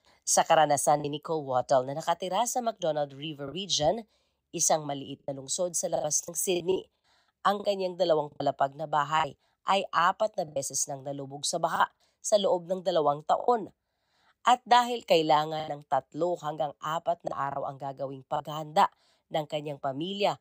Sa karanasan ni Nicole Wattle na nakatira sa McDonald River Region, isang maliit na lungsod sa labas ng Sydney, ang kanyang dalawang palapag na bahay ay apat na beses nang nalubog sa baha sa loob ng dalawang taon. At dahil kailangan ng tatlo hanggang apat na araw ang gagawing paghahanda ng kanyang pamilya